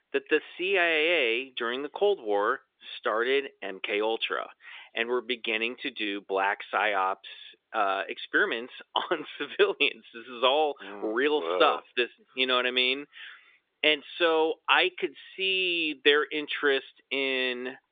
that the CIA during the Cold War started MK Ultra, and were beginning to do black PSYOPs uh, experiments on civilians. This is all oh, real whoa. stuff. This, you know what I mean? And so I could see their interest in